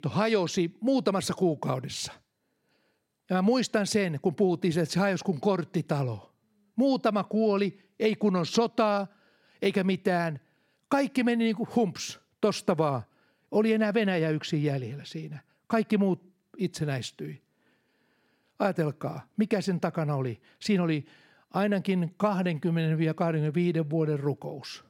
hajosi muutamassa kuukaudessa. Ja mä muistan sen, kun puhuttiin, että se hajosi kuin korttitalo. Muutama kuoli, ei kun on sotaa eikä mitään. Kaikki meni niin kuin, humps, tosta vaan. Oli enää Venäjä yksin jäljellä siinä. Kaikki muut itsenäistyi. Ajatelkaa, mikä sen takana oli. Siinä oli ainakin 20-25 vuoden rukous,